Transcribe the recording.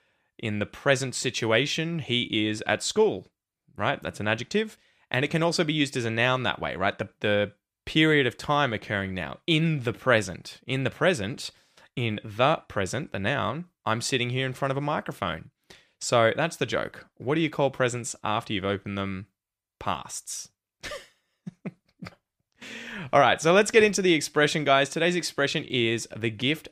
in the present situation, he is at school, right? That's an adjective. And it can also be used as a noun that way, right? The, the period of time occurring now in the present. In the present, in the present, the noun, I'm sitting here in front of a microphone. So that's the joke. What do you call presents after you've opened them? Pasts. All right, so let's get into the expression, guys. Today's expression is the gift